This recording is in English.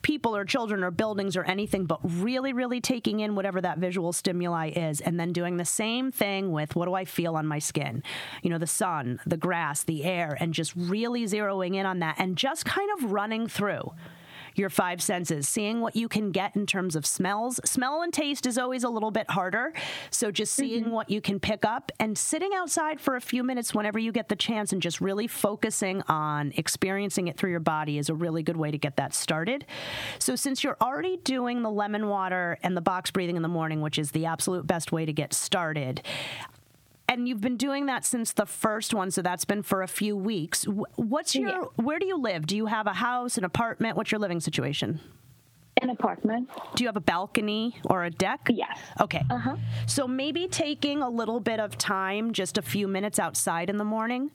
people or children or buildings or anything but really really taking in whatever that visual stimuli is and then doing the same thing with what do i feel on my skin you know the sun the grass the air and just really zeroing in on that and just kind of running through your five senses, seeing what you can get in terms of smells. Smell and taste is always a little bit harder. So, just seeing mm-hmm. what you can pick up and sitting outside for a few minutes whenever you get the chance and just really focusing on experiencing it through your body is a really good way to get that started. So, since you're already doing the lemon water and the box breathing in the morning, which is the absolute best way to get started. And you've been doing that since the first one. So that's been for a few weeks. What's your, yeah. where do you live? Do you have a house, an apartment? What's your living situation? An apartment. Do you have a balcony or a deck? Yes. Okay. Uh-huh. So maybe taking a little bit of time, just a few minutes outside in the morning,